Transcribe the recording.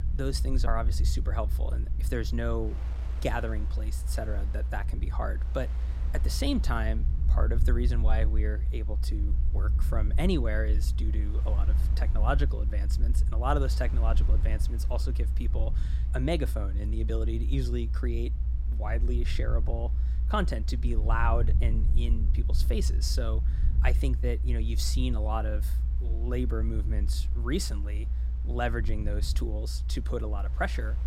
Those things are obviously super helpful. And if there's no gathering place, et cetera, that that can be hard. But at the same time, part of the reason why we are able to work from anywhere is due to a lot of technological advancements and a lot of those technological advancements also give people a megaphone and the ability to easily create widely shareable content to be loud and in people's faces. So I think that, you know, you've seen a lot of labor movements recently leveraging those tools to put a lot of pressure